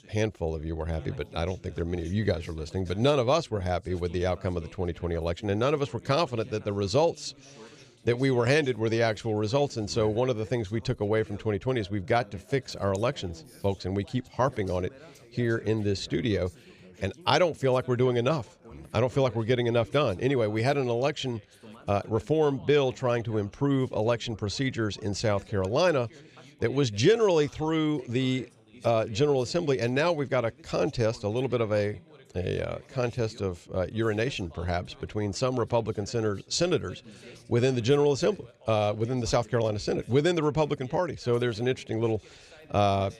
handful of you were happy but i don't think there are many of you guys who are listening but none of us were happy with the outcome of the 2020 election and none of us were confident that the results that we were handed were the actual results and so one of the things we took away from 2020 is we've got to fix our elections folks and we keep harping on it here in this studio and I don't feel like we're doing enough. I don't feel like we're getting enough done. Anyway, we had an election uh, reform bill trying to improve election procedures in South Carolina that was generally through the uh, General Assembly. And now we've got a contest, a little bit of a a uh, contest of uh, urination, perhaps, between some Republican senators within the General Assembly, uh, within the South Carolina Senate, within the Republican Party. So there's an interesting little uh,